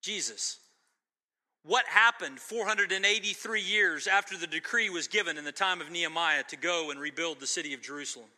Jesus. What happened 483 years after the decree was given in the time of Nehemiah to go and rebuild the city of Jerusalem?